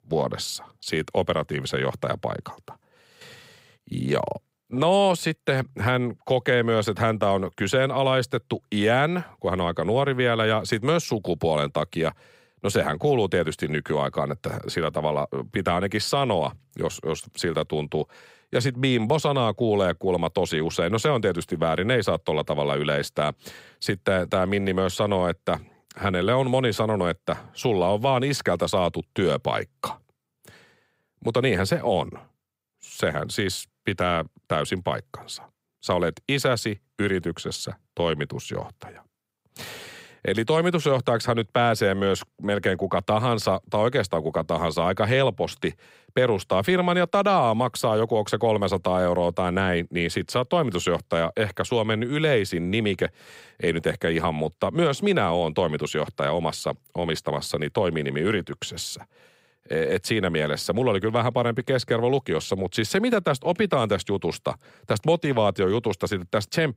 vuodessa siitä operatiivisen johtajan paikalta. Joo. No sitten hän kokee myös, että häntä on kyseenalaistettu iän, kun hän on aika nuori vielä ja sitten myös sukupuolen takia. No sehän kuuluu tietysti nykyaikaan, että sillä tavalla pitää ainakin sanoa, jos, jos siltä tuntuu. Ja sitten bimbo-sanaa kuulee kuulemma tosi usein. No se on tietysti väärin, ei saa tuolla tavalla yleistää. Sitten tämä Minni myös sanoo, että hänelle on moni sanonut, että sulla on vaan iskältä saatu työpaikka. Mutta niinhän se on. Sehän siis pitää täysin paikkansa. Sä olet isäsi yrityksessä toimitusjohtaja. Eli toimitusjohtajaksihan nyt pääsee myös melkein kuka tahansa, tai oikeastaan kuka tahansa, aika helposti perustaa firman ja tadaa, maksaa joku, onko se 300 euroa tai näin, niin sitten saa toimitusjohtaja, ehkä Suomen yleisin nimike, ei nyt ehkä ihan, mutta myös minä olen toimitusjohtaja omassa omistamassani toiminimiyrityksessä. Et siinä mielessä. Mulla oli kyllä vähän parempi keskiarvo lukiossa, mutta siis se mitä tästä opitaan tästä jutusta, tästä motivaatiojutusta, siitä tästä